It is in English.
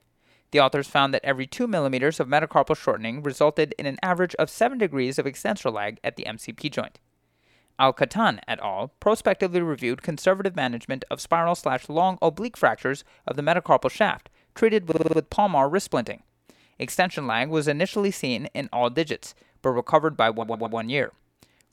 The authors found that every 2 mm of metacarpal shortening resulted in an average of 7 degrees of extensor lag at the MCP joint. Alcatan et al. prospectively reviewed conservative management of spiral slash long oblique fractures of the metacarpal shaft treated with palmar wrist splinting. Extension lag was initially seen in all digits. Were recovered by one year.